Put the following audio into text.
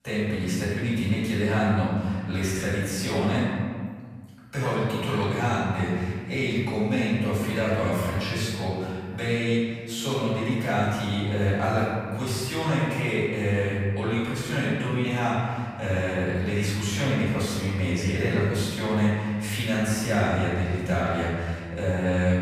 tempi gli Stati Uniti ne chiederanno l'estradizione però il titolo grande e il commento affidato a Francesco Bei sono dedicati eh, alla questione che eh, ho l'impressione dominerà eh, le discussioni nei prossimi mesi, ed è la questione finanziaria dell'Italia. Eh,